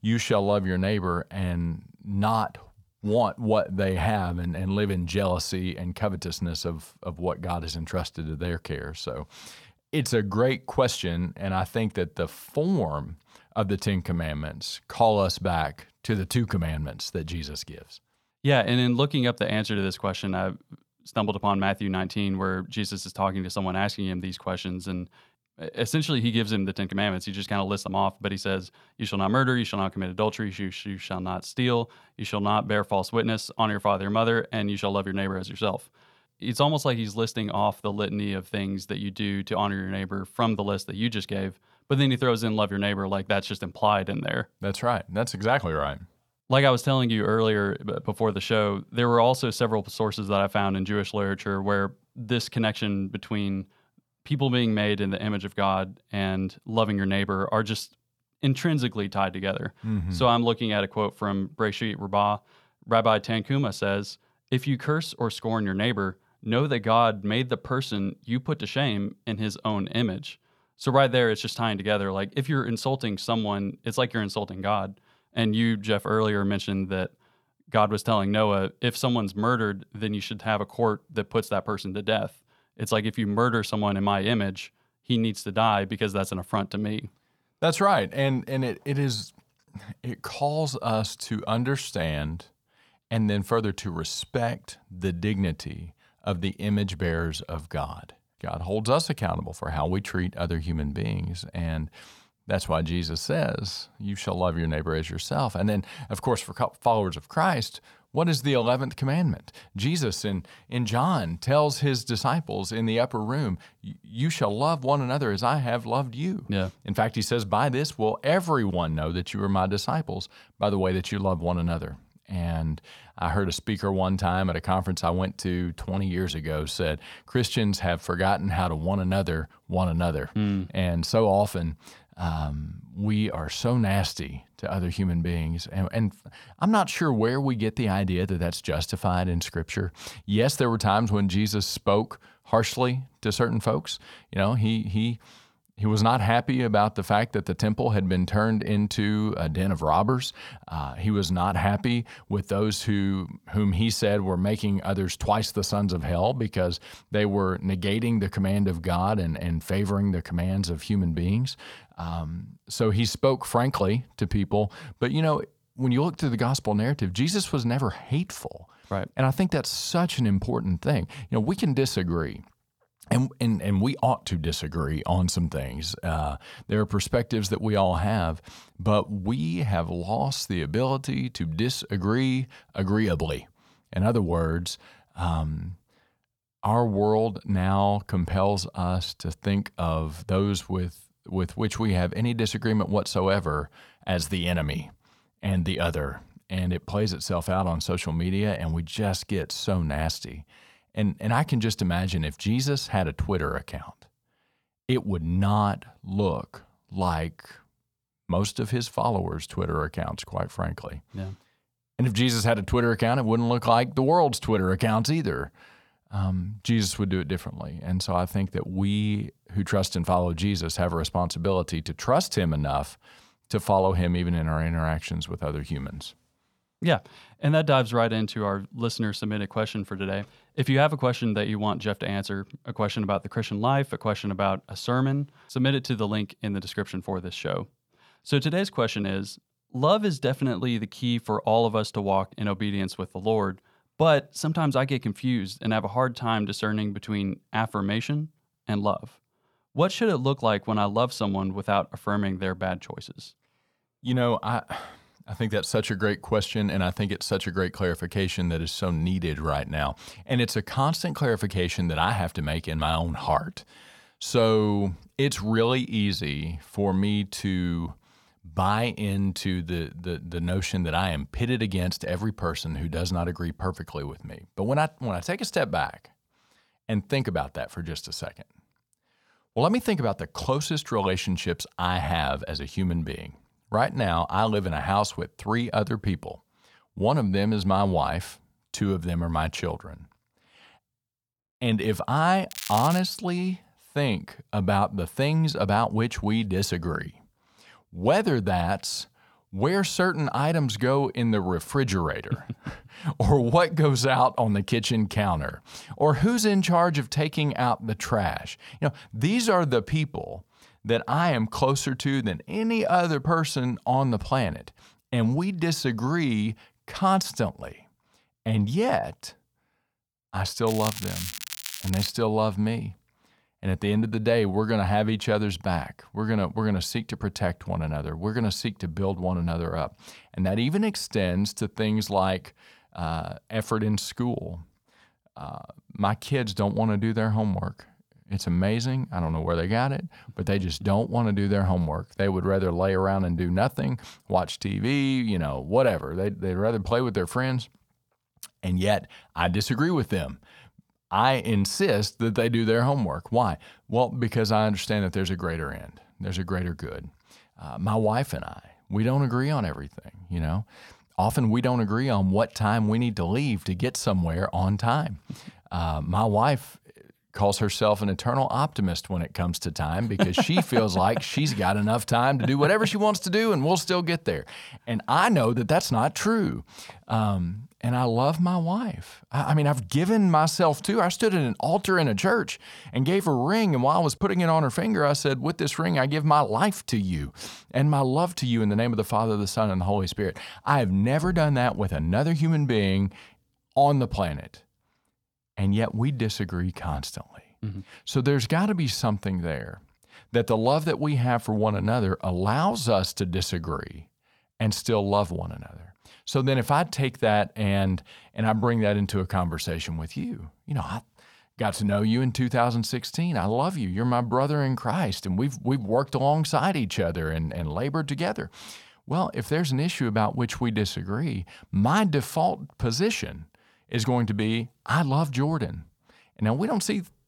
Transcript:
You shall love your neighbor and not want what they have and, and live in jealousy and covetousness of, of what God has entrusted to their care. So. It's a great question and I think that the form of the 10 commandments call us back to the two commandments that Jesus gives. Yeah, and in looking up the answer to this question I stumbled upon Matthew 19 where Jesus is talking to someone asking him these questions and essentially he gives him the 10 commandments. He just kind of lists them off, but he says you shall not murder, you shall not commit adultery, you shall not steal, you shall not bear false witness on your father or mother and you shall love your neighbor as yourself. It's almost like he's listing off the litany of things that you do to honor your neighbor from the list that you just gave. But then he throws in love your neighbor, like that's just implied in there. That's right. That's exactly right. Like I was telling you earlier before the show, there were also several sources that I found in Jewish literature where this connection between people being made in the image of God and loving your neighbor are just intrinsically tied together. Mm-hmm. So I'm looking at a quote from Breshi Rabbah. Rabbi Tankuma says, If you curse or scorn your neighbor, Know that God made the person you put to shame in his own image. So, right there, it's just tying together. Like, if you're insulting someone, it's like you're insulting God. And you, Jeff, earlier mentioned that God was telling Noah, if someone's murdered, then you should have a court that puts that person to death. It's like if you murder someone in my image, he needs to die because that's an affront to me. That's right. And, and it, it is, it calls us to understand and then further to respect the dignity. Of the image bearers of God. God holds us accountable for how we treat other human beings. And that's why Jesus says, You shall love your neighbor as yourself. And then, of course, for followers of Christ, what is the 11th commandment? Jesus in, in John tells his disciples in the upper room, You shall love one another as I have loved you. Yeah. In fact, he says, By this will everyone know that you are my disciples, by the way that you love one another. And I heard a speaker one time at a conference I went to 20 years ago said, Christians have forgotten how to one another, one another. Mm. And so often um, we are so nasty to other human beings. And, and I'm not sure where we get the idea that that's justified in scripture. Yes, there were times when Jesus spoke harshly to certain folks. You know, he, he, he was not happy about the fact that the temple had been turned into a den of robbers. Uh, he was not happy with those who, whom he said were making others twice the sons of hell because they were negating the command of God and, and favoring the commands of human beings. Um, so he spoke frankly to people. But, you know, when you look through the gospel narrative, Jesus was never hateful. Right. And I think that's such an important thing. You know, we can disagree. And, and, and we ought to disagree on some things. Uh, there are perspectives that we all have, but we have lost the ability to disagree agreeably. In other words, um, our world now compels us to think of those with, with which we have any disagreement whatsoever as the enemy and the other. And it plays itself out on social media, and we just get so nasty. And, and I can just imagine if Jesus had a Twitter account, it would not look like most of his followers' Twitter accounts, quite frankly. No. And if Jesus had a Twitter account, it wouldn't look like the world's Twitter accounts either. Um, Jesus would do it differently. And so I think that we who trust and follow Jesus have a responsibility to trust him enough to follow him even in our interactions with other humans. Yeah. And that dives right into our listener submitted question for today. If you have a question that you want Jeff to answer, a question about the Christian life, a question about a sermon, submit it to the link in the description for this show. So today's question is love is definitely the key for all of us to walk in obedience with the Lord, but sometimes I get confused and have a hard time discerning between affirmation and love. What should it look like when I love someone without affirming their bad choices? You know, I. I think that's such a great question, and I think it's such a great clarification that is so needed right now. And it's a constant clarification that I have to make in my own heart. So it's really easy for me to buy into the, the, the notion that I am pitted against every person who does not agree perfectly with me. But when I, when I take a step back and think about that for just a second, well, let me think about the closest relationships I have as a human being. Right now I live in a house with 3 other people. One of them is my wife, two of them are my children. And if I honestly think about the things about which we disagree, whether that's where certain items go in the refrigerator or what goes out on the kitchen counter or who's in charge of taking out the trash. You know, these are the people that I am closer to than any other person on the planet. And we disagree constantly. And yet, I still love them and they still love me. And at the end of the day, we're gonna have each other's back. We're gonna, we're gonna seek to protect one another. We're gonna seek to build one another up. And that even extends to things like uh, effort in school. Uh, my kids don't wanna do their homework. It's amazing. I don't know where they got it, but they just don't want to do their homework. They would rather lay around and do nothing, watch TV, you know, whatever. They'd, they'd rather play with their friends. And yet, I disagree with them. I insist that they do their homework. Why? Well, because I understand that there's a greater end, there's a greater good. Uh, my wife and I, we don't agree on everything, you know. Often, we don't agree on what time we need to leave to get somewhere on time. Uh, my wife, calls herself an eternal optimist when it comes to time because she feels like she's got enough time to do whatever she wants to do and we'll still get there and i know that that's not true um, and i love my wife i, I mean i've given myself to i stood at an altar in a church and gave her a ring and while i was putting it on her finger i said with this ring i give my life to you and my love to you in the name of the father the son and the holy spirit i have never done that with another human being on the planet and yet we disagree constantly. Mm-hmm. So there's got to be something there that the love that we have for one another allows us to disagree and still love one another. So then, if I take that and, and I bring that into a conversation with you, you know, I got to know you in 2016. I love you. You're my brother in Christ, and we've, we've worked alongside each other and, and labored together. Well, if there's an issue about which we disagree, my default position. Is going to be, I love Jordan. And now we don't